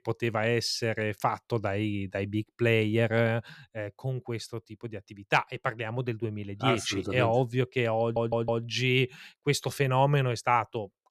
poteva essere fatto dai, dai big player eh, con questo tipo di attività e parliamo del 2020. 2010. È ovvio che oggi questo fenomeno è stato